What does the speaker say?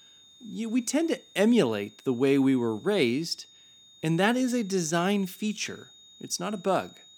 You, we tend to emulate the way we were raised, and that is a design feature. It's not a bug.